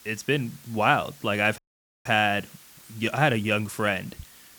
it's been wild like i've had i had a young friend